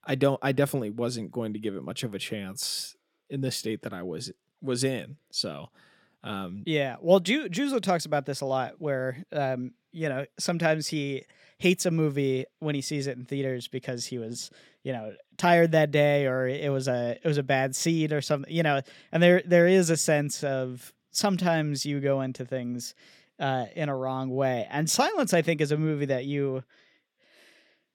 I don't. I definitely wasn't going to give it much of a chance in the state that I was was in. So, um, yeah. Well, Ju- Juzo talks about this a lot, where um, you know sometimes he hates a movie when he sees it in theaters because he was you know tired that day, or it was a it was a bad seat, or something. You know, and there there is a sense of sometimes you go into things. Uh, in a wrong way and silence i think is a movie that you